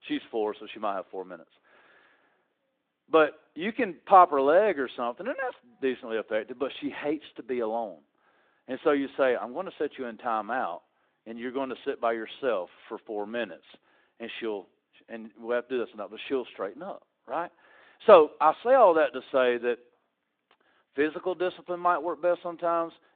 she's four, so she might have four minutes. But you can pop her leg or something, and that's decently effective, but she hates to be alone. And so you say, I'm gonna set you in timeout and you're gonna sit by yourself for four minutes and she'll and we we'll have to do this or not but she'll straighten up, right? So I say all that to say that Physical discipline might work best sometimes.